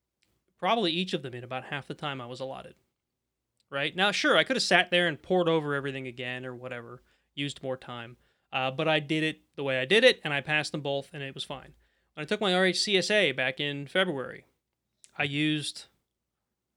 probably each of them in about half the time I was allotted. Right now, sure, I could have sat there and poured over everything again, or whatever, used more time. Uh, but I did it the way I did it, and I passed them both, and it was fine. When I took my RHCSA back in February, I